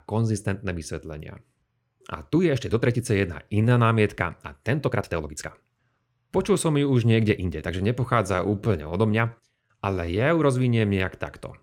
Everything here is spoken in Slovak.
konzistentné vysvetlenia. A tu je ešte do tretice jedna iná námietka a tentokrát teologická. Počul som ju už niekde inde, takže nepochádza úplne odo mňa, ale ja ju rozviniem nejak takto.